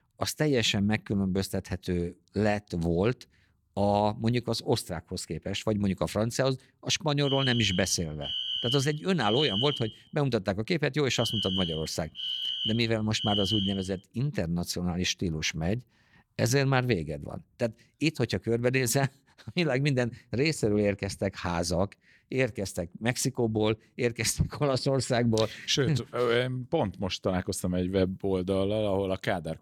az teljesen megkülönböztethető lett volt a, mondjuk az osztrákhoz képest, vagy mondjuk a franciához, a spanyolról nem is beszélve. Tehát az egy önálló olyan volt, hogy bemutatták a képet, jó, és azt mondtad Magyarország. De mivel most már az úgynevezett internacionális stílus megy, ezért már véged van. Tehát itt, hogyha körbenézel, világ minden részéről érkeztek házak, érkeztek Mexikóból, érkeztek Olaszországból. Sőt, én pont most találkoztam egy weboldallal, ahol a